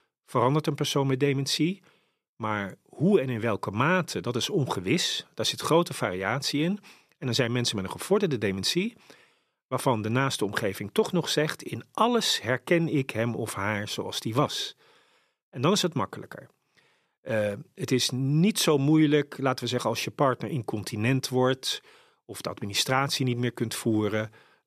verandert een persoon met dementie. Maar hoe en in welke mate, dat is ongewis, daar zit grote variatie in. En dan zijn mensen met een gevorderde dementie, waarvan de naaste omgeving toch nog zegt: in alles herken ik hem of haar zoals die was. En dan is het makkelijker. Uh, het is niet zo moeilijk, laten we zeggen, als je partner incontinent wordt of de administratie niet meer kunt voeren